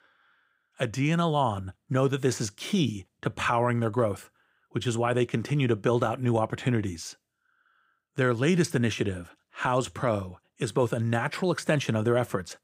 adi and alon know that this is key to powering their growth which is why they continue to build out new opportunities. Their latest initiative, House Pro, is both a natural extension of their efforts